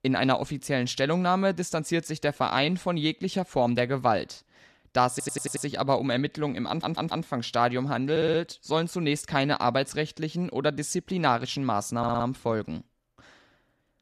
In einer offiziellen Stellungnahme distanziert sich der Verein von jeglicher Form der Gewalt. Da es sich aber um Ermittlungen im Anfangsstadium handelt, sollen zunächst keine arbeitsrechtlichen oder disziplinarischen Maßnahmen folgen.